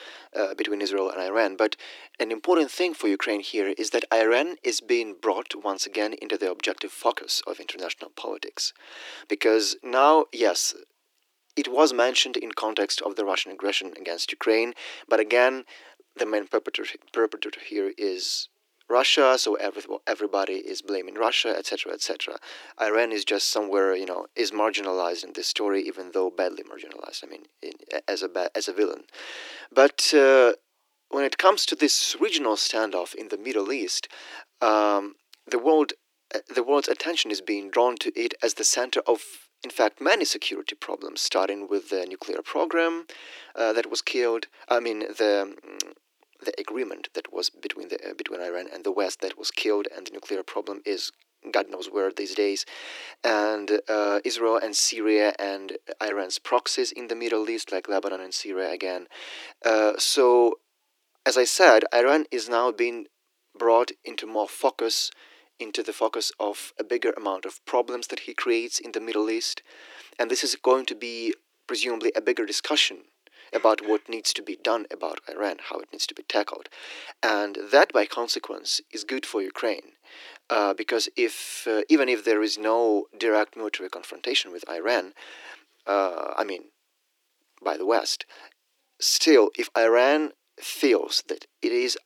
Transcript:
uh, between israel and iran but an important thing for ukraine here is that iran is being brought once again into the objective focus of international politics because now yes it was mentioned in context of the russian aggression against ukraine but again the main perpetrator, perpetrator here is Russia, so every, well, everybody is blaming Russia, etc., etc. Iran is just somewhere, you know, is marginalized in this story, even though badly marginalized. I mean, in, as a as a villain. But uh, when it comes to this regional standoff in the Middle East, um, the world the world's attention is being drawn to it as the center of. In fact, many security problems, starting with the nuclear program uh, that was killed. I mean, the the agreement that was between the, uh, between Iran and the West that was killed, and the nuclear problem is God knows where these days. And uh, Israel and Syria and Iran's proxies in the Middle East, like Lebanon and Syria again. Uh, so, as I said, Iran is now being brought into more focus into the focus of a bigger amount of problems that he creates in the middle east. and this is going to be presumably a bigger discussion about what needs to be done about iran, how it needs to be tackled. and that, by consequence, is good for ukraine. Uh, because if, uh, even if there is no direct military confrontation with iran, uh, i mean, by the west, still if iran feels that it is